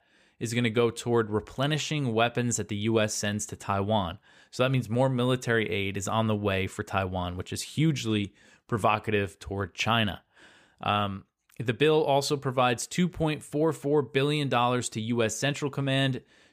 is going to go toward replenishing weapons that the u.s. sends to taiwan. so that means more military aid is on the way for taiwan, which is hugely provocative toward china. Um, the bill also provides $2.44 billion to u.s. central command